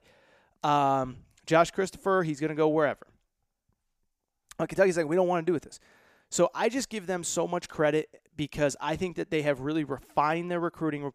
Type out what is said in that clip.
Josh Christopher, he's going to go wherever. Kentucky's like we don't want to do with this. So I just give them so much credit. Because I think that they have really refined their recruiting